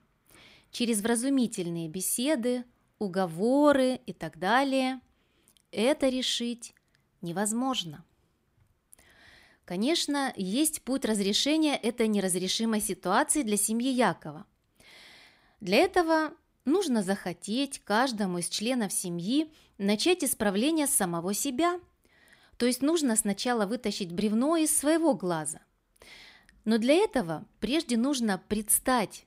через вразумительные беседы, уговоры и так далее… Это решить невозможно. Конечно, есть путь разрешения этой неразрешимой ситуации для семьи Якова. Для этого нужно захотеть каждому из членов семьи начать исправление с самого себя. То есть нужно сначала вытащить бревно из своего глаза. Но для этого прежде нужно